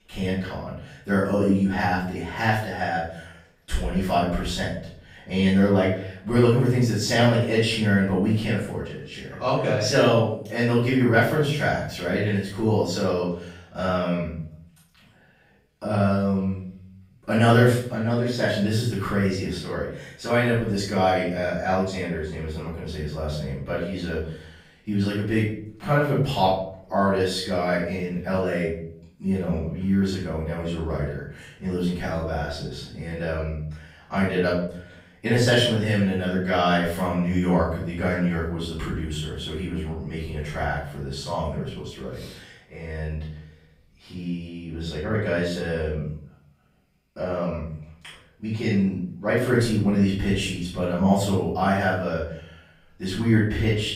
CanCon. They're you have they have to have twenty five percent. And they're like we're looking for things that sound like Ed Sheeran, but we can't afford Ed Sheeran. Okay. So and they'll give you reference tracks, right? And it's cool. So, um, um. Another another session. This is the craziest story. So I ended up with this guy, uh, Alexander. His name is. I'm not going to say his last name, but he's a. He was like a big kind of a pop artist guy in L.A. You know, years ago. Now he's a writer. And he lives in Calabasas, and um, I ended up in a session with him and another guy from New York. The guy in New York was the producer, so he was making a track for this song they were supposed to write, and he was like, "All right, guys." Um, Um, we can write for a one of these pitch sheets, but I'm also I have a this weird pitch